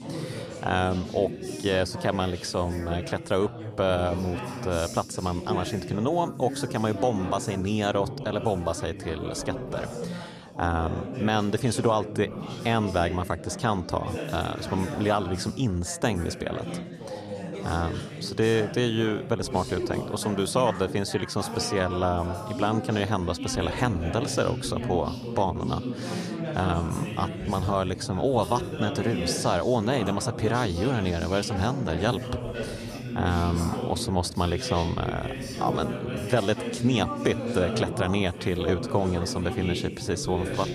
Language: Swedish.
Eh, och så kan man liksom klättra upp mot platser man annars inte kunde nå och så kan man ju bomba sig neråt eller bomba sig till skatter. Men det finns ju då alltid en väg man faktiskt kan ta, så man blir aldrig liksom instängd i spelet. Um, så det, det är ju väldigt smart uttänkt och som du sa, det finns ju liksom speciella, ibland kan det ju hända speciella händelser också på banorna. Um, att man hör liksom, åh vattnet rusar, åh nej, det är en massa pirajor här nere, vad är det som händer, hjälp! Um, och så måste man liksom, ja men väldigt knepigt klättra ner till utgången som befinner sig precis ovanför